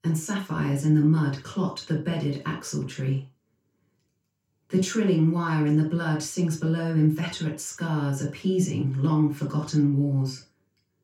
and sapphires in the mud clot the bedded axle tree. The trilling wire in the blood sings below inveterate scars, appeasing long forgotten wars.